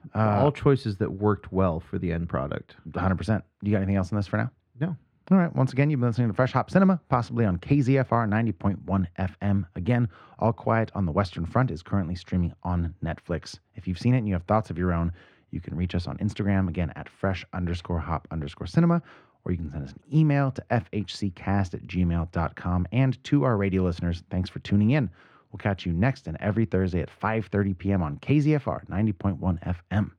all choices that worked well for the end product 100% do you got anything else in this for now no all right, once again, you've been listening to Fresh Hop Cinema, possibly on KZFR 90.1FM. Again, All Quiet on the Western Front is currently streaming on Netflix. If you've seen it and you have thoughts of your own, you can reach us on Instagram, again, at fresh underscore hop underscore cinema. Or you can send us an email to fhccast at gmail.com. And to our radio listeners, thanks for tuning in. We'll catch you next and every Thursday at 5.30 p.m. on KZFR 90.1FM.